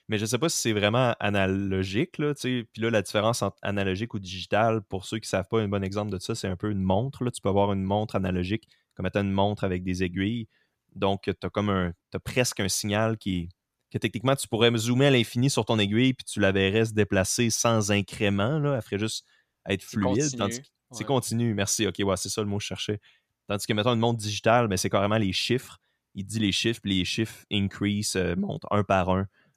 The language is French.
Mais je ne sais pas si c'est vraiment analogique. Là, puis là, la différence entre analogique ou digital, pour ceux qui ne savent pas, un bon exemple de ça, c'est un peu une montre. Là. Tu peux avoir une montre analogique comme étant une montre avec des aiguilles. Donc, tu as presque un signal qui est. Que techniquement, tu pourrais me zoomer à l'infini sur ton aiguille puis tu la verrais se déplacer sans incrément, elle ferait juste être c'est fluide. Continue. Que... Ouais. C'est continu. Merci. OK, ouais, wow, c'est ça le mot que je cherchais. Tandis que maintenant, le monde digital, c'est carrément les chiffres. Il dit les chiffres, puis les chiffres increase, euh, montent un par un.